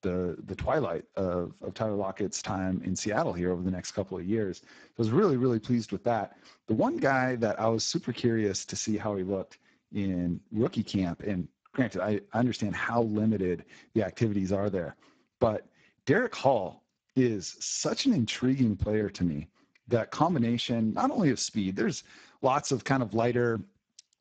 the, the twilight of, of Tyler Lockett's time in Seattle here over the next couple of years. So I was really, really pleased with that. The one guy that I was super curious to see how he looked in rookie camp, and granted, I understand how limited the activities are there. But Derek Hall is such an intriguing player to me. That combination, not only of speed, there's lots of kind of lighter